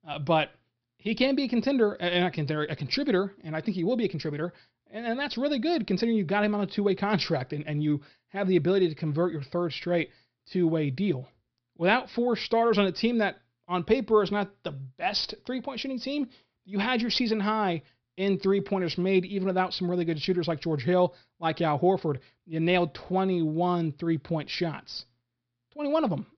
uh, but he can be a contender and a, contender, a contributor and I think he will be a contributor and, and that's really good considering you got him on a two-way contract and, and you have the ability to convert your third straight two-way deal without four starters on a team that on paper is not the best three-point shooting team, you had your season high. In three pointers made, even without some really good shooters like George Hill, like Al Horford, you nailed 21 three point shots. 21 of them